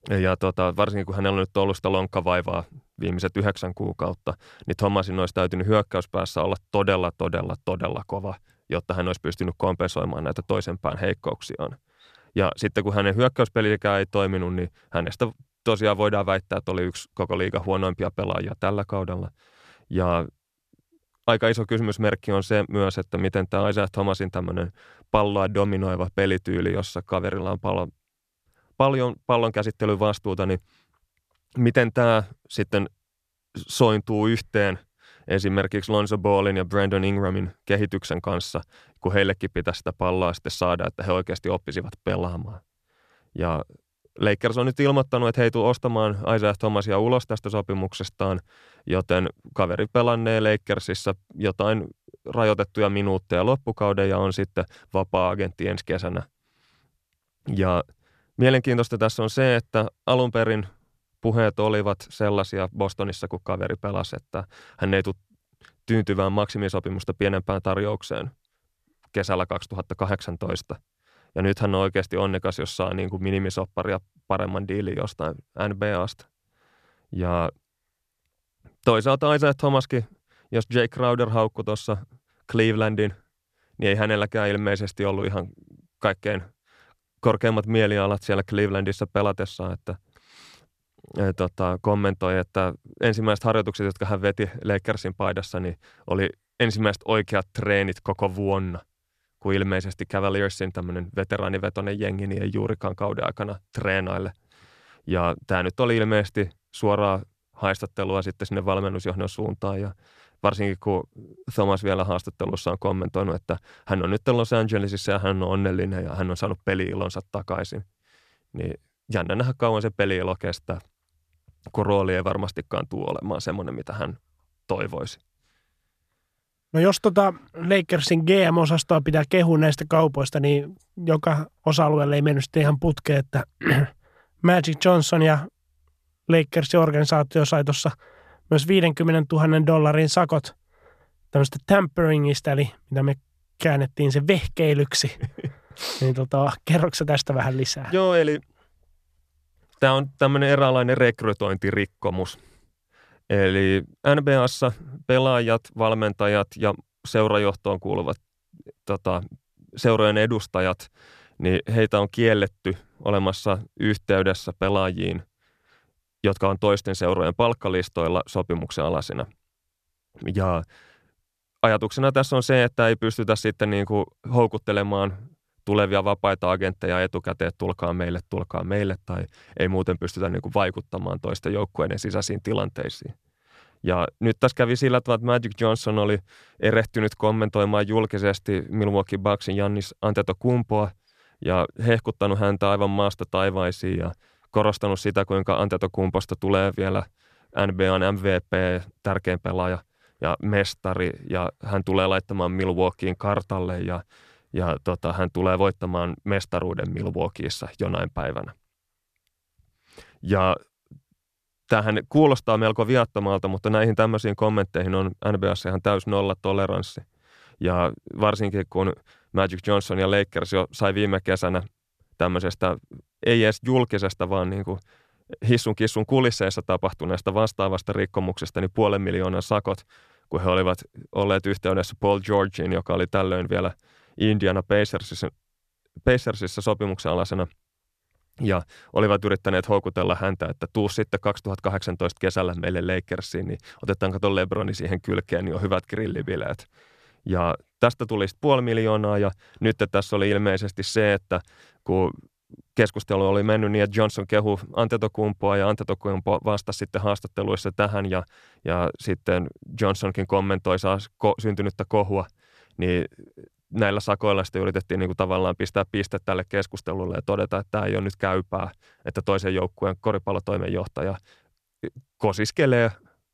ja, ja tota, varsinkin kun hänellä on nyt ollut sitä lonkkavaivaa viimeiset yhdeksän kuukautta, niin Thomasin olisi täytynyt hyökkäyspäässä olla todella, todella, todella kova, jotta hän olisi pystynyt kompensoimaan näitä toisempään heikkouksiaan. Ja sitten kun hänen hyökkäyspelikään ei toiminut, niin hänestä tosiaan voidaan väittää, että oli yksi koko liiga huonoimpia pelaajia tällä kaudella. Ja aika iso kysymysmerkki on se myös, että miten tämä Isaac Thomasin tämmöinen palloa dominoiva pelityyli, jossa kaverilla on palo, paljon pallon käsittelyn vastuuta, niin miten tämä sitten sointuu yhteen esimerkiksi Lonzo Ballin ja Brandon Ingramin kehityksen kanssa, kun heillekin pitäisi sitä palloa sitten saada, että he oikeasti oppisivat pelaamaan. Ja Lakers on nyt ilmoittanut, että he ei ostamaan Isaac Thomasia ulos tästä sopimuksestaan. Joten kaveri pelannee Lakersissa jotain rajoitettuja minuutteja loppukauden ja on sitten vapaa-agentti ensi kesänä. Ja mielenkiintoista tässä on se, että alun perin puheet olivat sellaisia Bostonissa, kun kaveri pelasi, että hän ei tule tyyntyvään maksimisopimusta pienempään tarjoukseen kesällä 2018. Ja hän on oikeasti onnekas, jos saa niin kuin minimisopparia paremman diilin jostain NBAsta. Ja Toisaalta Isaiah Thomaskin, jos Jake Crowder haukkui tuossa Clevelandin, niin ei hänelläkään ilmeisesti ollut ihan kaikkein korkeimmat mielialat siellä Clevelandissa pelatessaan, että ja tota, kommentoi, että ensimmäiset harjoitukset, jotka hän veti Lakersin paidassa, niin oli ensimmäiset oikeat treenit koko vuonna, kun ilmeisesti Cavaliersin tämmöinen veteraanivetoinen jengi niin ei juurikaan kauden aikana treenaille. Ja tämä nyt oli ilmeisesti suora haistattelua sitten sinne valmennusjohdon suuntaan. Ja varsinkin kun Thomas vielä haastattelussa on kommentoinut, että hän on nyt Los Angelesissa ja hän on onnellinen ja hän on saanut peliilonsa takaisin. Niin jännä kauan se peli kestää, kun rooli ei varmastikaan tule olemaan semmoinen, mitä hän toivoisi. No jos tota Lakersin GM-osastoa pitää kehua näistä kaupoista, niin joka osa ei mennyt ihan putkeen, että Magic Johnson ja Lakersin organisaatio sai myös 50 000 dollarin sakot tämmöistä eli mitä me käännettiin se vehkeilyksi. niin tota, tästä vähän lisää? Joo, eli tämä on tämmöinen eräänlainen rekrytointirikkomus. Eli NBAssa pelaajat, valmentajat ja seurajohtoon kuuluvat tota, seurojen edustajat, niin heitä on kielletty olemassa yhteydessä pelaajiin jotka on toisten seurojen palkkalistoilla sopimuksen alasina. Ja ajatuksena tässä on se, että ei pystytä sitten niin kuin houkuttelemaan tulevia vapaita agentteja etukäteen, tulkaa meille, tulkaa meille, tai ei muuten pystytä niin kuin vaikuttamaan toisten joukkueiden sisäisiin tilanteisiin. Ja nyt tässä kävi sillä tavalla, että Magic Johnson oli erehtynyt kommentoimaan julkisesti Milwaukee Bucksin Jannis kumpoa ja hehkuttanut häntä aivan maasta taivaisiin korostanut sitä, kuinka Antetokumpasta tulee vielä nba MVP, tärkein pelaaja ja mestari, ja hän tulee laittamaan Milwaukeein kartalle, ja, ja tota, hän tulee voittamaan mestaruuden Milwaukeeissa jonain päivänä. Ja tähän kuulostaa melko viattomalta, mutta näihin tämmöisiin kommentteihin on NBA:ssä ihan täys nolla toleranssi. varsinkin kun Magic Johnson ja Lakers jo sai viime kesänä tämmöisestä, ei edes julkisesta, vaan niin kuin kulisseissa tapahtuneesta vastaavasta rikkomuksesta, niin puolen miljoonan sakot, kun he olivat olleet yhteydessä Paul Georgein, joka oli tällöin vielä Indiana Pacersissa, Pacersissa, sopimuksen alasena, ja olivat yrittäneet houkutella häntä, että tuu sitten 2018 kesällä meille Lakersiin, niin otetaanko tuon Lebroni siihen kylkeen, niin on hyvät grillibileet. Ja tästä tuli sitten puoli miljoonaa, ja nyt tässä oli ilmeisesti se, että kun keskustelu oli mennyt niin, että Johnson kehu antetokumpoa ja antetokumpo vastasi sitten haastatteluissa tähän ja, ja sitten Johnsonkin kommentoi saa ko, syntynyttä kohua, niin näillä sakoilla sitten yritettiin niin kuin tavallaan pistää piste tälle keskustelulle ja todeta, että tämä ei ole nyt käypää, että toisen joukkueen koripallotoimenjohtaja kosiskelee